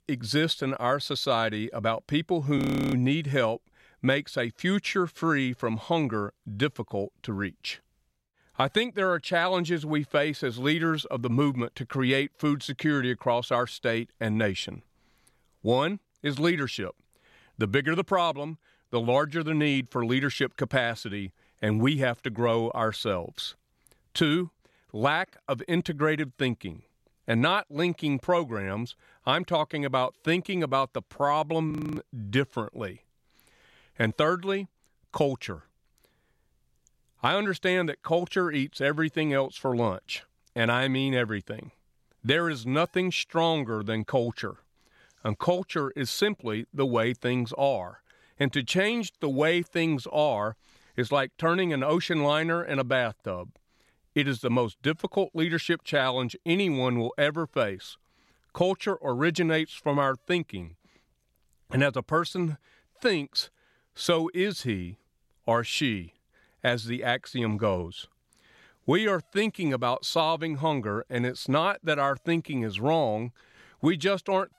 exist in our society about people who need help makes a future free from hunger difficult to reach. i think there are challenges we face as leaders of the movement to create food security across our state and nation. one is leadership. the bigger the problem, the larger the need for leadership capacity, and we have to grow ourselves. two, lack of integrative thinking and not linking programs i'm talking about thinking about the problem differently and thirdly culture i understand that culture eats everything else for lunch and i mean everything there is nothing stronger than culture and culture is simply the way things are and to change the way things are is like turning an ocean liner in a bathtub it is the most difficult leadership challenge anyone will ever face. Culture originates from our thinking. And as a person thinks, so is he or she, as the axiom goes. We are thinking about solving hunger, and it's not that our thinking is wrong. We just aren't